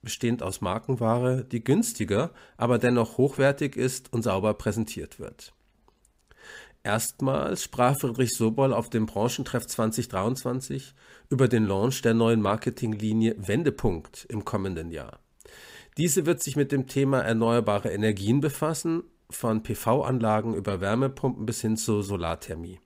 bestehend aus Markenware, die günstiger, aber dennoch hochwertig ist und sauber präsentiert wird. Erstmals sprach Friedrich Sobol auf dem Branchentreff 2023 über den Launch der neuen Marketinglinie Wendepunkt im kommenden Jahr. Diese wird sich mit dem Thema erneuerbare Energien befassen, von PV-Anlagen über Wärmepumpen bis hin zur Solarthermie.